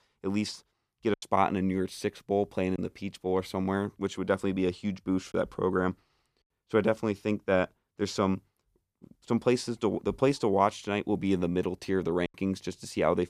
at least get a spot in a new york six bowl playing in the peach bowl or somewhere which would definitely be a huge boost for that program so i definitely think that there's some some places to, the place to watch tonight will be in the middle tier of the rankings just to see how they